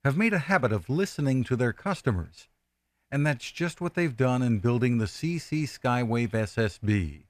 have made a habit of listening to their customers, and that's just what they've done in building the CC Skywave SSB,